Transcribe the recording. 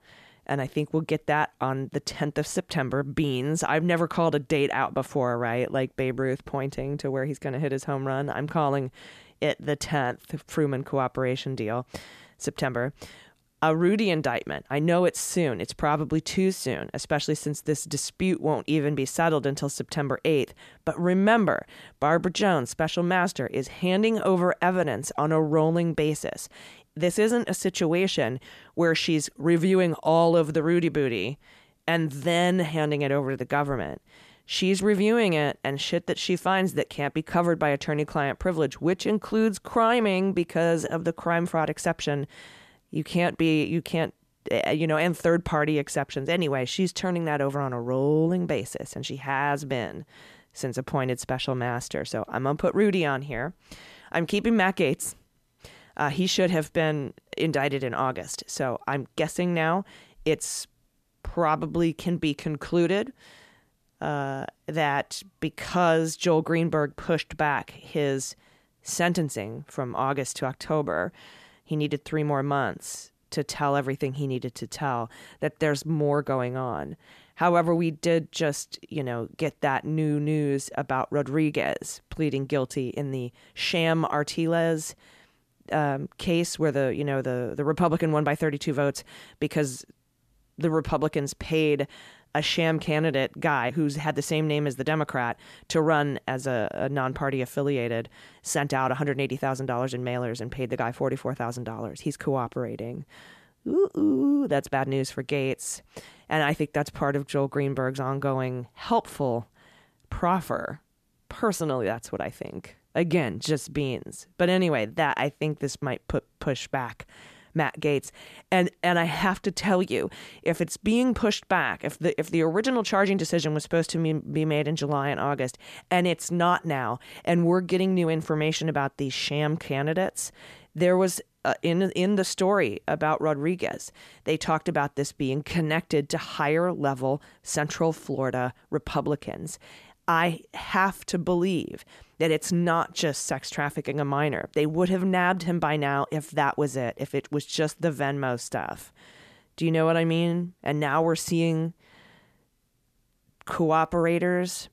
And I think we'll get that on the 10th of September. Beans. I've never called a date out before, right? Like Babe Ruth pointing to where he's going to hit his home run. I'm calling it the 10th, Fruman Cooperation Deal, September. A Rudy indictment. I know it's soon. It's probably too soon, especially since this dispute won't even be settled until September 8th. But remember Barbara Jones, Special Master, is handing over evidence on a rolling basis. This isn't a situation where she's reviewing all of the Rudy booty and then handing it over to the government. She's reviewing it and shit that she finds that can't be covered by attorney client privilege, which includes criming because of the crime fraud exception. You can't be, you can't, you know, and third party exceptions. Anyway, she's turning that over on a rolling basis and she has been since appointed special master. So I'm going to put Rudy on here. I'm keeping Matt Gates. Uh, he should have been indicted in August. So I'm guessing now it's probably can be concluded uh, that because Joel Greenberg pushed back his sentencing from August to October, he needed three more months to tell everything he needed to tell, that there's more going on. However, we did just, you know, get that new news about Rodriguez pleading guilty in the sham Artiles um, case where the you know the, the Republican won by thirty two votes because the Republicans paid a sham candidate guy who's had the same name as the Democrat to run as a, a non party affiliated sent out one hundred eighty thousand dollars in mailers and paid the guy forty four thousand dollars he's cooperating ooh, ooh that's bad news for Gates and I think that's part of Joel Greenberg's ongoing helpful proffer personally that's what I think again just beans but anyway that i think this might put push back matt gates and and i have to tell you if it's being pushed back if the if the original charging decision was supposed to be made in july and august and it's not now and we're getting new information about these sham candidates there was uh, in in the story about rodriguez they talked about this being connected to higher level central florida republicans i have to believe that it's not just sex trafficking a minor. They would have nabbed him by now if that was it, if it was just the Venmo stuff. Do you know what I mean? And now we're seeing cooperators